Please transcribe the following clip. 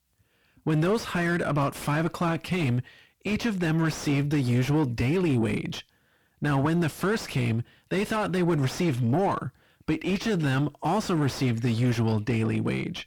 When those hired about five o'clock came, each of them received the usual daily wage. Now, when the first came, they thought they would receive more, but each of them also received the usual daily wage.